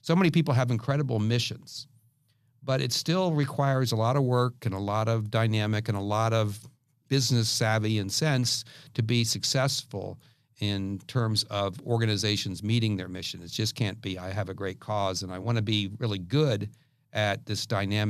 so many people have incredible missions. But it still requires a lot of work and a lot of dynamic and a lot of business savvy and sense to be successful in terms of organizations meeting their mission. It just can't be, I have a great cause and I want to be really good at this